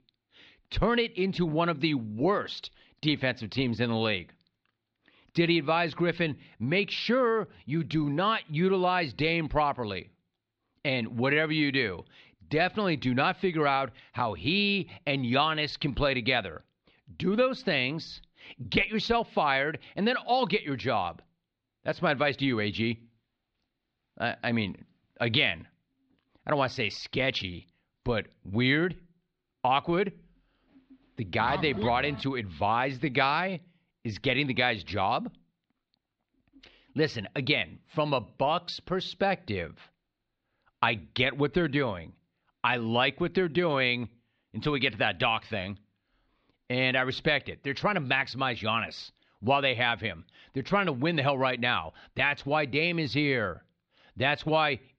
turn it into one of the worst defensive teams in the league. Did he advise Griffin, make sure you do not utilize Dame properly? And whatever you do, definitely do not figure out how he and Giannis can play together. Do those things. Get yourself fired and then I'll get your job. That's my advice to you, AG. I, I mean, again, I don't want to say sketchy, but weird, awkward. The guy awkward. they brought in to advise the guy is getting the guy's job. Listen, again, from a Bucks perspective, I get what they're doing. I like what they're doing until we get to that doc thing. And I respect it. They're trying to maximize Giannis while they have him. They're trying to win the hell right now. That's why Dame is here. That's why